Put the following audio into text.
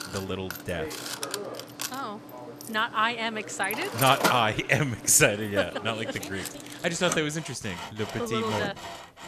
the little death. Oh, not I am excited. Not I am excited. Yeah, not like the Greeks. I just thought that was interesting. Le petit mort.